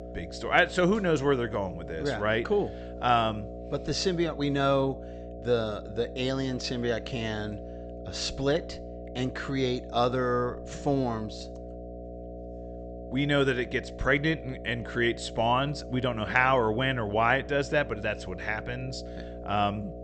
big story. So who knows where they're going with this, yeah, right? Cool. Um, but the symbiote we know the the alien symbiote can uh, split and create other forms. We know that it gets pregnant and, and creates spawns. We don't know how or when or why it does that, but that's what happens. Okay. Um,